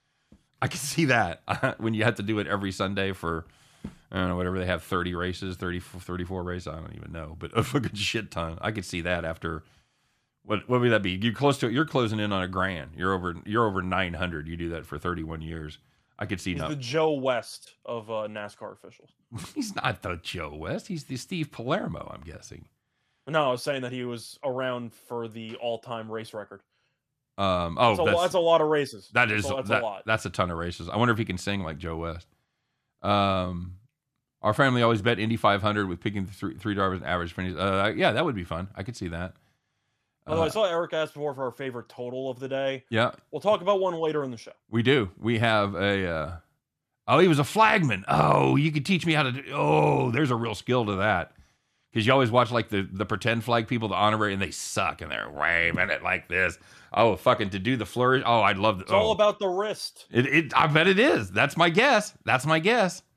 I can see that when you had to do it every Sunday for. I don't know whatever they have thirty races 30, 34 races I don't even know but a fucking shit ton I could see that after what what would that be you close to you're closing in on a grand you're over you're over nine hundred you do that for thirty one years I could see he's the Joe West of uh, NASCAR officials he's not the Joe West he's the Steve Palermo I'm guessing no I was saying that he was around for the all time race record um oh that's, that's, a, that's a lot of races that is so that's that, a lot that's a ton of races I wonder if he can sing like Joe West um. Our family always bet Indy 500 with picking three, three drivers and average. Uh, yeah, that would be fun. I could see that. Although uh, I saw Eric ask before for our favorite total of the day. Yeah, we'll talk about one later in the show. We do. We have a. Uh, oh, he was a flagman. Oh, you could teach me how to. Do, oh, there's a real skill to that. Because you always watch like the the pretend flag people, the honorary, and they suck, and they're waving it like this. Oh, fucking to do the flourish. Oh, I'd love. The, it's oh. all about the wrist. It, it. I bet it is. That's my guess. That's my guess.